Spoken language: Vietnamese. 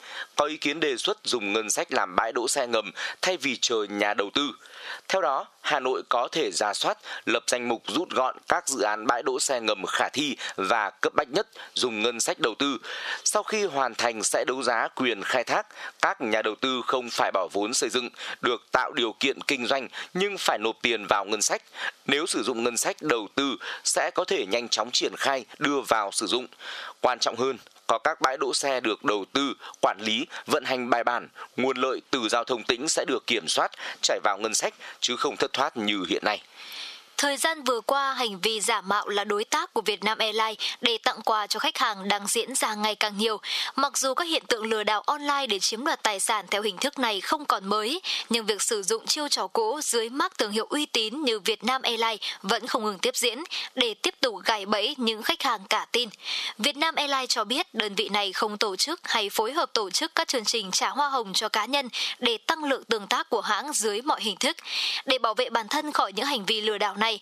có ý kiến đề xuất dùng ngân sách làm bãi đỗ xe ngầm thay vì chờ nhà đầu tư theo đó hà nội có thể ra soát lập danh mục rút gọn các dự án bãi đỗ xe ngầm khả thi và cấp bách nhất dùng ngân sách đầu tư sau khi hoàn thành sẽ đấu giá quyền khai thác các nhà đầu tư không phải bỏ vốn xây dựng được tạo điều kiện kinh doanh nhưng phải nộp tiền vào ngân sách nếu sử dụng ngân sách đầu tư sẽ có thể nhanh chóng triển khai đưa vào sử dụng quan trọng hơn có các bãi đỗ xe được đầu tư quản lý vận hành bài bản nguồn lợi từ giao thông tỉnh sẽ được kiểm soát chảy vào ngân sách chứ không thất thoát như hiện nay. Thời gian vừa qua, hành vi giả mạo là đối tác của Vietnam Airlines để tặng quà cho khách hàng đang diễn ra ngày càng nhiều, mặc dù các hiện tượng lừa đảo online để chiếm đoạt tài sản theo hình thức này không còn mới, nhưng việc sử dụng chiêu trò cũ dưới mác thương hiệu uy tín như Vietnam Airlines vẫn không ngừng tiếp diễn để tiếp tục gài bẫy những khách hàng cả tin. Việt Nam Airlines cho biết đơn vị này không tổ chức hay phối hợp tổ chức các chương trình trả hoa hồng cho cá nhân để tăng lượng tương tác của hãng dưới mọi hình thức. Để bảo vệ bản thân khỏi những hành vi lừa đảo này,